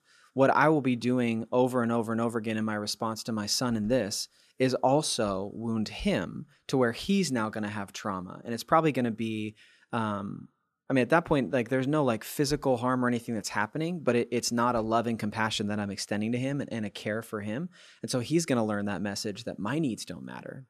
what I will be doing over and over and over again in my response to my son in this is also wound him to where he's now going to have trauma. And it's probably going to be. Um, I mean, at that point, like there's no like physical harm or anything that's happening, but it, it's not a love and compassion that I'm extending to him and, and a care for him. And so he's going to learn that message that my needs don't matter.